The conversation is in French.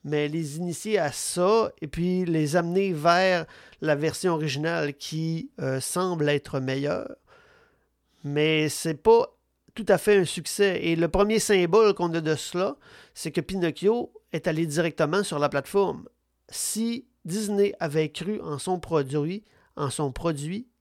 mais les initier à ça et puis les amener vers la version originale qui euh, semble être meilleure, mais ce n'est pas tout à fait un succès. Et le premier symbole qu'on a de cela, c'est que Pinocchio est allé directement sur la plateforme. Si Disney avait cru en son produit, en son produit,